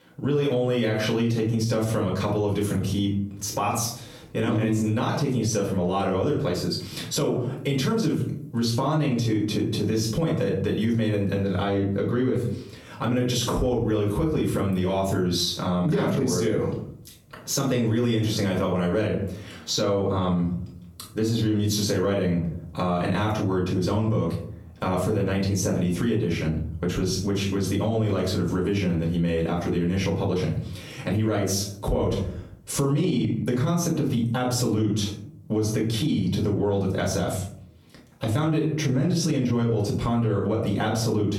really only actually taking stuff from a couple of different key spots, you know, mm-hmm. and it's not taking stuff from a lot of other places. So, in terms of responding to to, to this point that that you've made and, and that I agree with, I'm going to just quote really quickly from the authors. um yeah, please do something really interesting. I thought when I read it. So, um, this is to say writing. Uh, and afterward, to his own book uh, for the 1973 edition, which was which was the only like sort of revision that he made after the initial publishing, and he writes, "Quote: For me, the concept of the absolute was the key to the world of SF. I found it tremendously enjoyable to ponder what the absolute